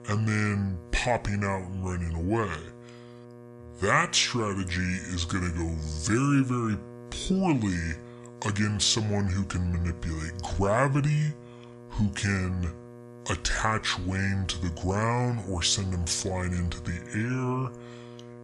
and then popping out and running away. That strategy is going to go very, very poorly against someone who can manipulate gravity, who can attach Wayne to the ground or send him flying into the air.